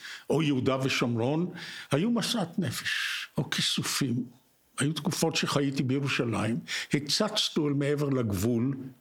או יהודה ושומרון, היו משאת נפש, או כיסופים, היו תקופות שחייתי בירושלים, הצצנו אל מעבר לגבול